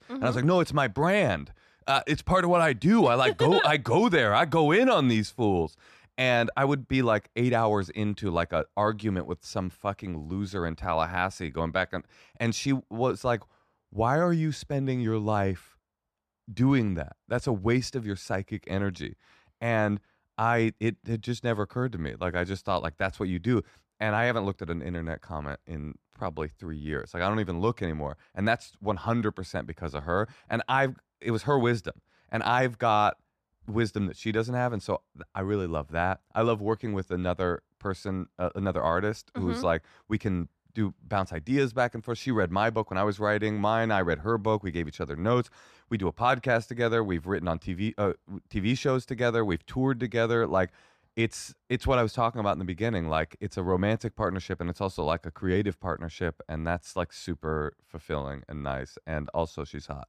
mm-hmm. and i was like no it's my brand uh, it's part of what i do i like go i go there i go in on these fools and I would be like eight hours into like an argument with some fucking loser in Tallahassee going back and and she was like, "Why are you spending your life doing that? That's a waste of your psychic energy and i it had just never occurred to me like I just thought like that's what you do, and I haven't looked at an internet comment in probably three years like I don't even look anymore, and that's one hundred percent because of her and i've it was her wisdom, and i've got wisdom that she doesn't have and so I really love that I love working with another person uh, another artist mm-hmm. who's like we can do bounce ideas back and forth she read my book when I was writing mine I read her book we gave each other notes we do a podcast together we've written on TV uh, TV shows together we've toured together like it's it's what I was talking about in the beginning like it's a romantic partnership and it's also like a creative partnership and that's like super fulfilling and nice and also she's